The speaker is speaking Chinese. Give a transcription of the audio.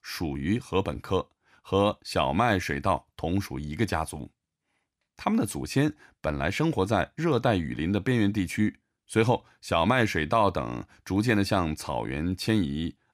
属于禾本科，和小麦、水稻同属一个家族。他们的祖先本来生活在热带雨林的边缘地区，随后小麦、水稻等逐渐地向草原迁移